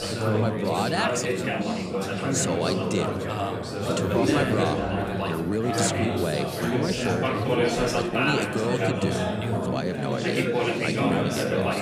to throw my bra at Axel. So I did. I took off my bra in a really discreet way under my shirt, like only a girl could do. So I have no idea. I can barely get it off.